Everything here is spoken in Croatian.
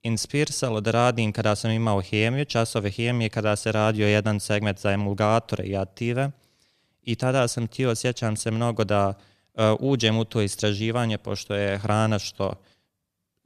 inspirsalo da radim kada sam imao hemiju, časove hemije, kada se radio jedan segment za emulgatore i aktive. I tada sam tio, osjećam se mnogo da Uđem u to istraživanje pošto je hrana, što,